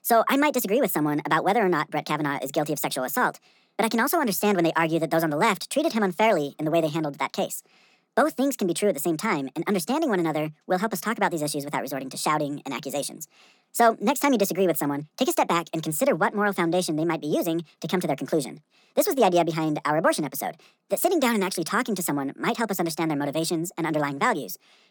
so, I might disagree with someone about whether or not Brett Kavanaugh is guilty of sexual assault, but I can also understand when they argue that those on the left treated him unfairly in the way they handled that case. Both things can be true at the same time, and understanding one another will help us talk about these issues without resorting to shouting and accusations. So, next time you disagree with someone, take a step back and consider what moral foundation they might be using to come to their conclusion. This was the idea behind our abortion episode that sitting down and actually talking to someone might help us understand their motivations and underlying values,